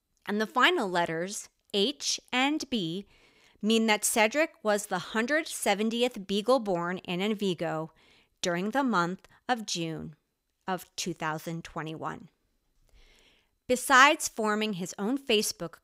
And the final letters, H and B, mean that Cedric was the 170th beagle born in Envigo during the month of June of 2021. Besides forming his own Facebook